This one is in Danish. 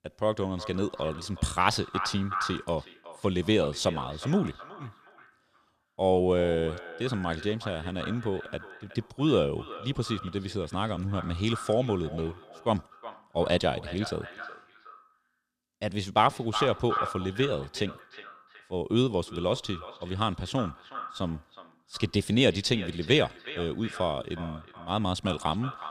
at product owneren skal ned og ligesom presse et team til at få leveret så meget som muligt. Og øh, det, som Michael James her han er inde på, at det, det bryder jo lige præcis med det, vi sidder og snakker om nu her, med hele formålet med Scrum og Agile i det hele taget. At hvis vi bare fokuserer på at få leveret ting, få øget vores velocity, og vi har en person, som skal definere de ting, vi leverer øh, ud fra en, en meget, meget smal ramme,